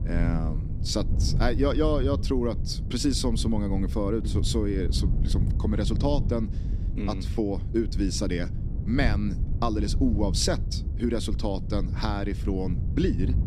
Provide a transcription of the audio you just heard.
Eh, så att, äh, jag, jag, jag tror att precis som så många gånger förut mm. så, så, är, så liksom kommer resultaten mm. att få utvisa det. Men alldeles oavsett hur resultaten härifrån blir